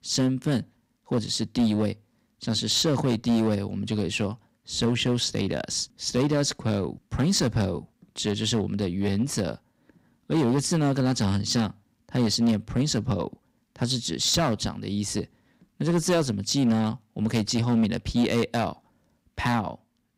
身份或者是地位，像是社会地位，我们就可以说 social status。status quo principle 指就是我们的原则。而有一个字呢，跟它长很像，它也是念 principle，它是指校长的意思。这个字要怎么记呢？我们可以记后面的 p a l，pal，